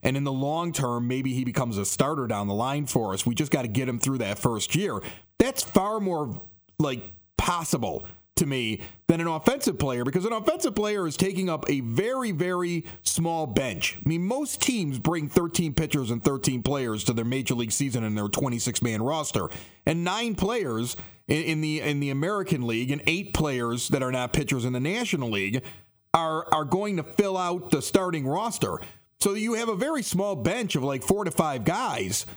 And in the long term, maybe he becomes a starter down the line for us. We just got to get him through that first year. That's far more like possible to me than an offensive player because an offensive player is taking up a very very small bench. I mean, most teams bring thirteen pitchers and thirteen players to their major league season in their twenty six man roster, and nine players in the in the American League and eight players that are not pitchers in the National League are going to fill out the starting roster. So, you have a very small bench of like four to five guys